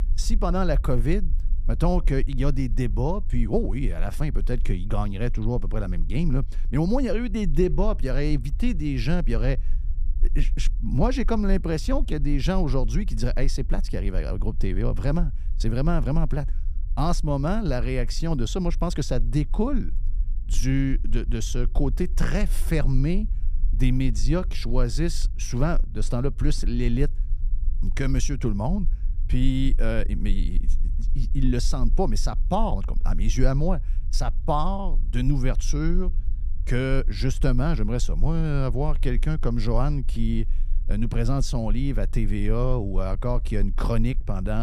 si pendant la COVID, mettons qu'il y a des débats, puis oh oui, à la fin, peut-être qu'ils gagneraient toujours à peu près la même game, là. mais au moins, il y aurait eu des débats, puis il y aurait évité des gens, puis il y aurait. J, j, moi, j'ai comme l'impression qu'il y a des gens aujourd'hui qui diraient Hey, c'est plate ce qui arrive à groupe TVA, vraiment, c'est vraiment, vraiment plate. En ce moment, la réaction de ça, moi, je pense que ça découle du, de, de ce côté très fermé des médias qui choisissent souvent, de ce temps-là, plus l'élite que Monsieur Tout-le-Monde. Puis, euh, mais, ils ne le sentent pas, mais ça part, à mes yeux à moi, ça part d'une ouverture que, justement, j'aimerais ça, moi, avoir quelqu'un comme Johan qui nous présente son livre à TVA ou encore qu'il y a une chronique